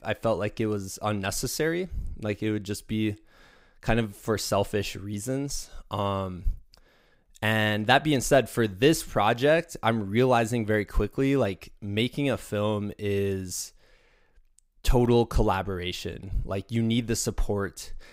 I felt like it was unnecessary like it would just be kind of for selfish reasons um, and that being said for this project i'm realizing very quickly like making a film is total collaboration like you need the support